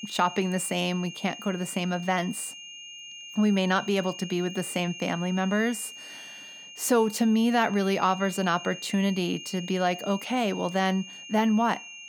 shopping the same we can't go to the same events we may not be able to be with the same family members so to me that really offers an opportunity to be like okay well then then what